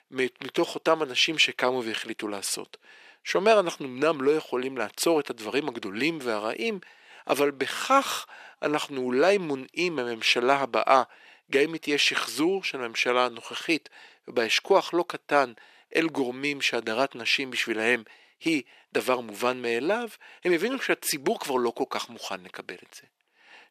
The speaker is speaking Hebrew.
מתוך אותם אנשים שקמו והחליטו לעשות. שאומר, אנחנו אמנם לא יכולים לעצור את הדברים הגדולים והרעים, אבל בכך אנחנו אולי מונעים מהממשלה הבאה, גם אם היא תהיה שחזור של הממשלה הנוכחית, ובה יש כוח לא קטן אל גורמים שהדרת נשים בשבילהם היא דבר מובן מאליו, הם הבינו שהציבור כבר לא כל כך מוכן לקבל את זה.